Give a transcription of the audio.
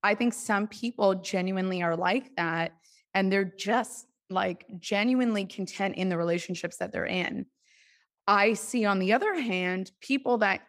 I think some people genuinely are like that and they're just like genuinely content in the relationships that they're in. I see on the other hand people that